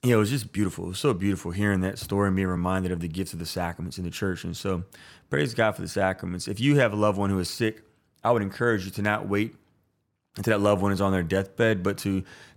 Yeah, it was just beautiful. It was so beautiful hearing that story, and being reminded of the gifts of the sacraments in the church. And so, praise God for the sacraments. If you have a loved one who is sick, I would encourage you to not wait until that loved one is on their deathbed, but to